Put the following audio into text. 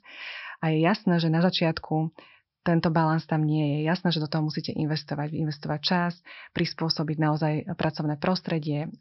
A je jasné, že na začiatku tento balans tam nie je. je jasné, že do toho musíte investovať, investovať čas, prispôsobiť naozaj pracovné prostredie,